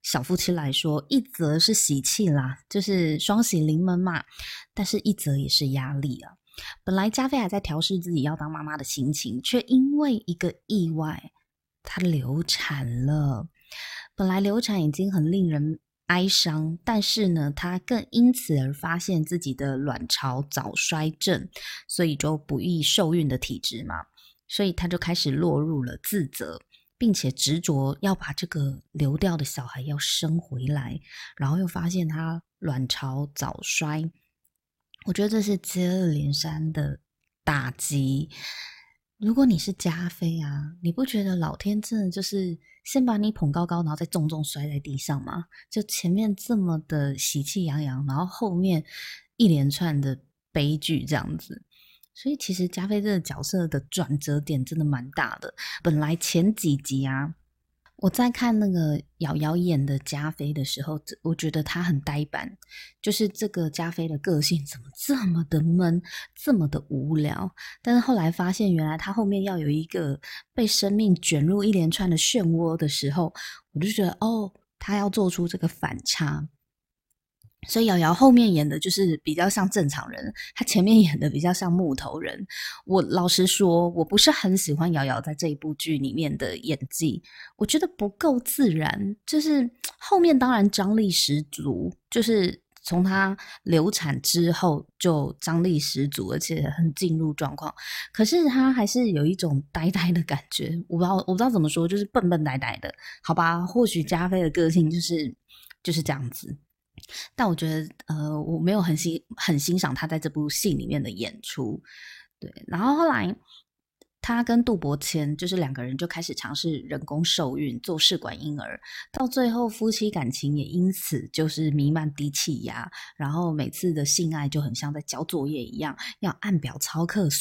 小夫妻来说，一则是喜气啦，就是双喜临门嘛；但是一则也是压力啊。本来加菲还在调试自己要当妈妈的心情，却因为一个意外，他流产了。本来流产已经很令人。哀伤，但是呢，他更因此而发现自己的卵巢早衰症，所以就不易受孕的体质嘛，所以他就开始落入了自责，并且执着要把这个流掉的小孩要生回来，然后又发现他卵巢早衰，我觉得这是接二连三的打击。如果你是加菲啊，你不觉得老天真的就是先把你捧高高，然后再重重摔在地上吗？就前面这么的喜气洋洋，然后后面一连串的悲剧这样子，所以其实加菲这个角色的转折点真的蛮大的。本来前几集啊。我在看那个瑶瑶演的加菲的时候，我觉得他很呆板，就是这个加菲的个性怎么这么的闷，这么的无聊。但是后来发现，原来他后面要有一个被生命卷入一连串的漩涡的时候，我就觉得哦，他要做出这个反差。所以瑶瑶后面演的就是比较像正常人，她前面演的比较像木头人。我老实说，我不是很喜欢瑶瑶在这一部剧里面的演技，我觉得不够自然。就是后面当然张力十足，就是从她流产之后就张力十足，而且很进入状况。可是她还是有一种呆呆的感觉，我不知道我不知道怎么说，就是笨笨呆呆的，好吧？或许加菲的个性就是就是这样子。但我觉得，呃，我没有很欣很欣赏他在这部戏里面的演出，对。然后后来，他跟杜博谦就是两个人就开始尝试人工受孕做试管婴儿，到最后夫妻感情也因此就是弥漫低气压，然后每次的性爱就很像在交作业一样，要按表操课